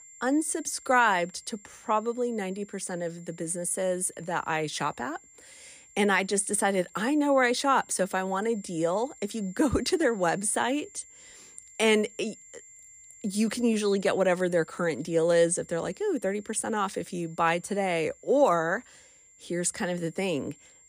unsubscribed to probably ninety percent of the businesses that I shop at, and I just decided I know where I shop. So if I want a deal, if you go to their website, and. It, you can usually get whatever their current deal is if they're like, oh, 30% off if you buy today. Or here's kind of the thing,